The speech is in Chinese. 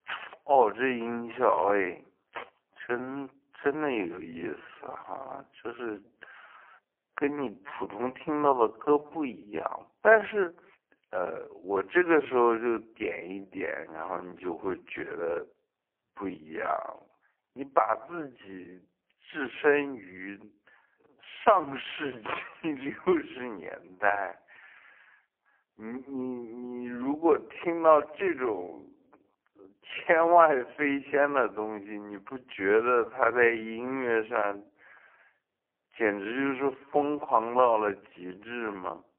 哦，这音效哎，真真的有意思哈，就是。跟你普通听到的歌不一样，但是，呃，我这个时候就点一点，然后你就会觉得不一样。你把自己置身于上世纪六十年代，你你你，你如果听到这种天外飞仙的东西，你不觉得他在音乐上简直就是疯狂到了极致吗